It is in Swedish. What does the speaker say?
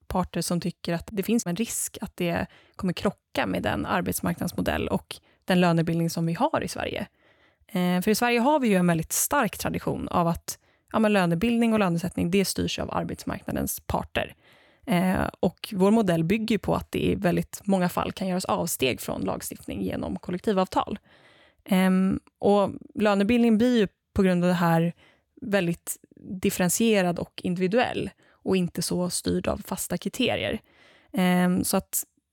parter som tycker att det finns en risk att det kommer krocka med den arbetsmarknadsmodell och den lönebildning som vi har i Sverige. För i Sverige har vi ju en väldigt stark tradition av att Ja, lönebildning och lönesättning, det styrs av arbetsmarknadens parter. Eh, och vår modell bygger på att det i väldigt många fall kan göras avsteg från lagstiftning genom kollektivavtal. Eh, och lönebildning blir på grund av det här väldigt differentierad och individuell och inte så styrd av fasta kriterier. Eh, så att